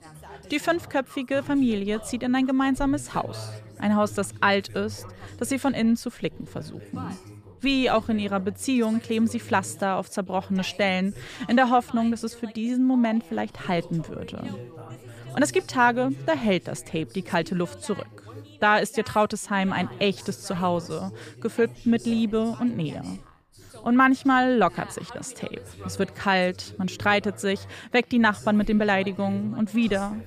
Die fünfköpfige Familie zieht in ein gemeinsames Haus. Ein Haus, das alt ist, das sie von innen zu flicken versuchen. Wie auch in ihrer Beziehung kleben sie Pflaster auf zerbrochene Stellen, in der Hoffnung, dass es für diesen Moment vielleicht halten würde. Und es gibt Tage, da hält das Tape die kalte Luft zurück. Da ist ihr trautes Heim ein echtes Zuhause, gefüllt mit Liebe und Nähe. Und manchmal lockert sich das Tape. Es wird kalt, man streitet sich, weckt die Nachbarn mit den Beleidigungen und wieder